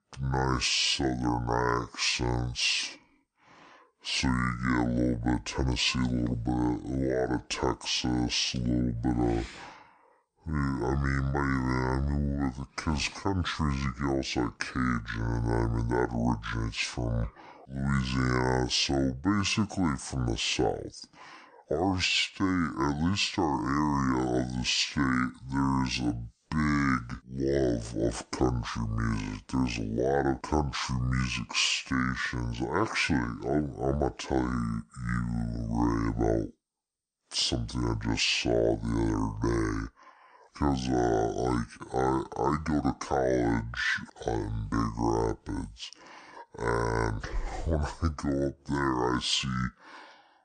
nice southern accents so you get a little bit of tennessee a little bit of a lot of texas a little bit of I mean, because I mean, country music, you also have Cajun, and I mean, that originates from Louisiana. So basically, from the South. Our state, at least our area of the state, there's a big love of country music. There's a lot of country music stations. Actually, I'm, I'm going to tell you, you, Ray, about something I just saw the other day. Because uh, I, I, I go to college uh, in Big Rapids, and when I go up there, I see,